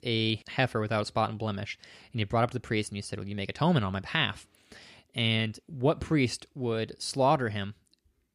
a heifer without a spot and blemish, and you brought up to the priest and you said, well, you make atonement on my behalf?" And what priest would slaughter him,